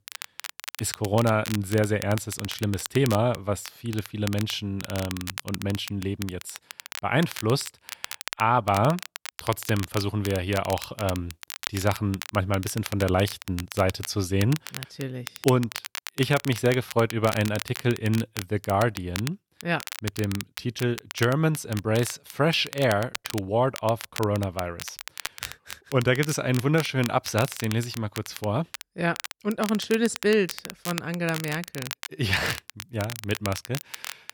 ist Corona ein sehr, sehr ernstes und schlimmes Thema, was viele, viele Menschen ähm, und Menschenleben jetzt beeinflusst. Aber trotzdem versuchen wir hier auch ähm, die Sachen manchmal ein bisschen von der leichten Seite zu sehen. Natürlich. Und ich habe mich sehr gefreut über einen Artikel in The Guardian ja. mit dem Titel Germans Embrace Fresh Air to Ward off Coronavirus. und da gibt es einen wunderschönen Absatz, den lese ich mal kurz vor. Ja. And auch ein schönes Bild von Angela Merkel. Ja, yeah, yeah, mit Maske.